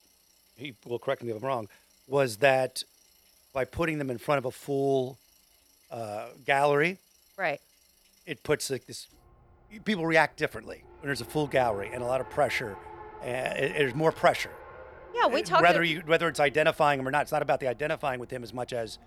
he will correct me if I'm wrong, was that by putting them in front of a full uh, gallery, right? It puts like this. People react differently when there's a full gallery and a lot of pressure. And there's more pressure. Yeah, we talk whether you whether it's identifying him or not. It's not about the identifying with him as much as